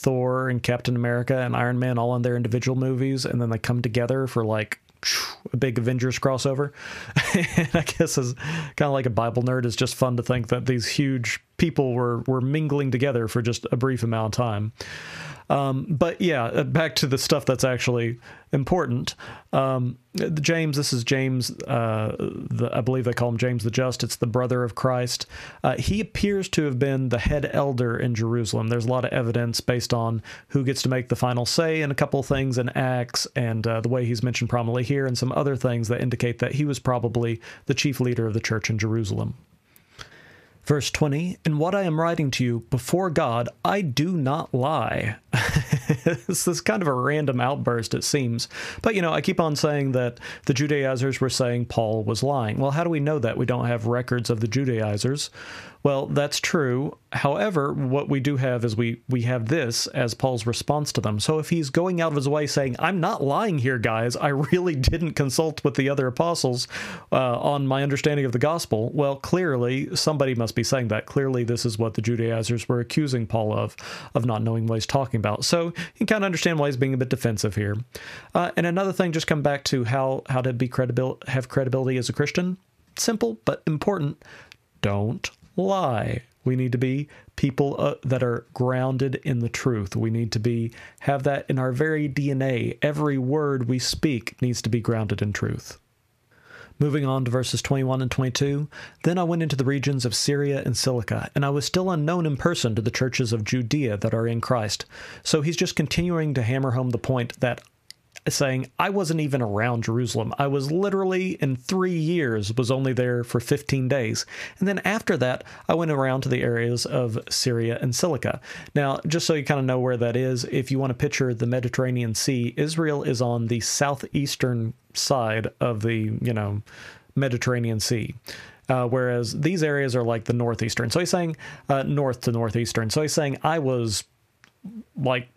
thor and captain america and iron man all on in their individual movies and then they come together for like phew, a big avengers crossover and i guess as kind of like a bible nerd is just fun to think that these huge people were were mingling together for just a brief amount of time um, but yeah back to the stuff that's actually important um, james this is james uh, the, i believe they call him james the just it's the brother of christ uh, he appears to have been the head elder in jerusalem there's a lot of evidence based on who gets to make the final say in a couple of things in acts and uh, the way he's mentioned prominently here and some other things that indicate that he was probably the chief leader of the church in jerusalem Verse twenty, in what I am writing to you, before God, I do not lie. this is kind of a random outburst, it seems. But you know, I keep on saying that the Judaizers were saying Paul was lying. Well, how do we know that? We don't have records of the Judaizers. Well, that's true. However, what we do have is we we have this as Paul's response to them. So if he's going out of his way saying I'm not lying here, guys, I really didn't consult with the other apostles. Uh, on my understanding of the gospel, well, clearly somebody must be saying that. Clearly, this is what the Judaizers were accusing Paul of, of not knowing what he's talking about. So you can kind of understand why he's being a bit defensive here. Uh, and another thing, just come back to how how to be credible, have credibility as a Christian. Simple but important. Don't lie. We need to be people uh, that are grounded in the truth. We need to be have that in our very DNA. Every word we speak needs to be grounded in truth moving on to verses 21 and 22 then i went into the regions of syria and silica and i was still unknown in person to the churches of judea that are in christ so he's just continuing to hammer home the point that saying i wasn't even around jerusalem i was literally in three years was only there for fifteen days and then after that i went around to the areas of syria and silica now just so you kind of know where that is if you want to picture the mediterranean sea israel is on the southeastern Side of the you know Mediterranean Sea, uh, whereas these areas are like the northeastern. So he's saying uh, north to northeastern. So he's saying I was like